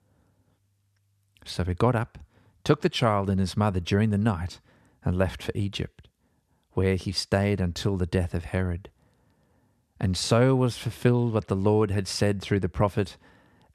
So he got up, took the child and his mother during the night, and left for Egypt, where he stayed until the death of Herod. And so was fulfilled what the Lord had said through the prophet